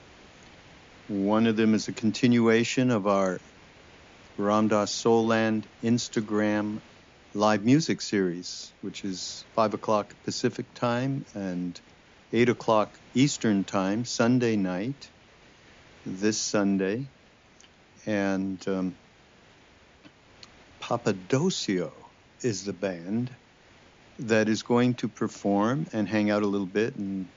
One of them is a continuation of our Ramdas Soul Land Instagram. Live music series, which is 5 o'clock Pacific time and 8 o'clock Eastern time, Sunday night, this Sunday. And um, Papadosio is the band that is going to perform and hang out a little bit and